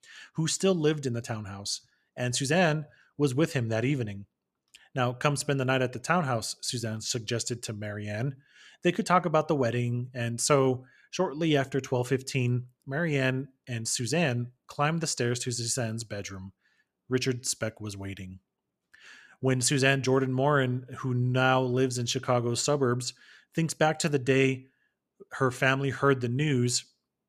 who still lived in the townhouse and suzanne was with him that evening now come spend the night at the townhouse suzanne suggested to marianne they could talk about the wedding and so shortly after 1215 marianne and suzanne climbed the stairs to suzanne's bedroom richard speck was waiting when suzanne jordan moran, who now lives in chicago's suburbs, thinks back to the day her family heard the news,